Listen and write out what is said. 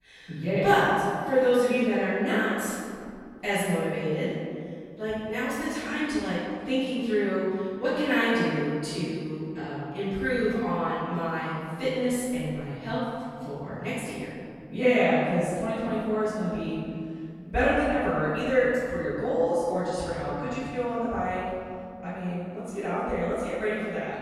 yeah, but for those of you that are not, as motivated, like now's the time to like thinking through what can I do to um, improve on my fitness and my health for next year? Yeah, because 2024 is going to be better than ever, either for your goals or just for how good you feel on the bike. I mean, let's get out there, let's get ready for that.